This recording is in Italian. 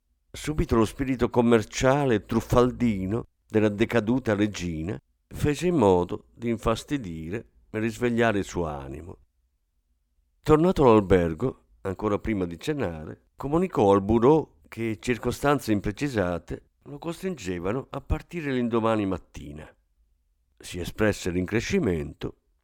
subito lo spirito commerciale e truffaldino della decaduta regina fece in modo di infastidire e risvegliare il suo animo. Tornato all'albergo, ancora prima di cenare, comunicò al bureau che circostanze imprecisate lo costringevano a partire l'indomani mattina. Si espresse l'increscimento